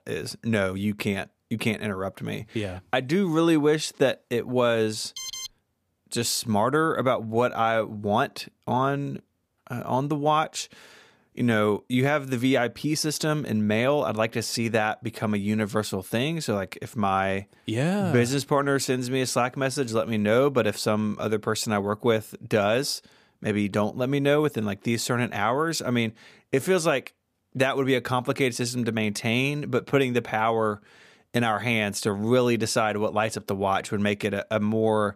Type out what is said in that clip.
is no you can't you can't interrupt me yeah i do really wish that it was just smarter about what i want on uh, on the watch you know you have the vip system in mail i'd like to see that become a universal thing so like if my yeah. business partner sends me a slack message let me know but if some other person i work with does maybe don't let me know within like these certain hours i mean it feels like that would be a complicated system to maintain, but putting the power in our hands to really decide what lights up the watch would make it a, a more